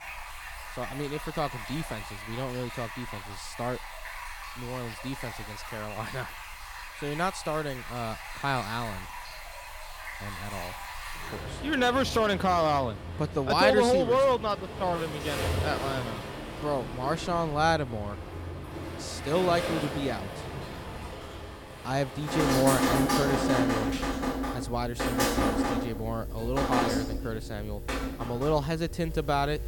So I mean, if we're talking defenses, we don't really talk defenses. Start New Orleans defense against Carolina. So you're not starting uh, Kyle Allen, um, at all. Of course, you're never starting Kyle Allen. But the wide I told receiver the whole world not to start him against Atlanta, bro. Marshawn Lattimore is still likely to be out. I have DJ Moore and Curtis Samuel as wide receiver twos. DJ Moore a little higher than Curtis Samuel. I'm a little hesitant about it